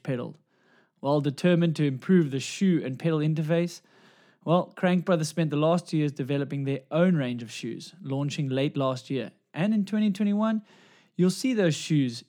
pedal. While determined to improve the shoe and pedal interface, well, Crank Brothers spent the last two years developing their own range of shoes, launching late last year. And in 2021, you'll see those shoes